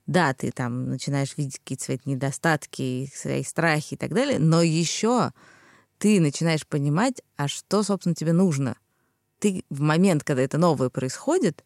Да, ты там начинаешь видеть какие-то свои недостатки, свои страхи и так далее. Но еще ты начинаешь понимать, а что, собственно, тебе нужно. Ты в момент, когда это новое происходит,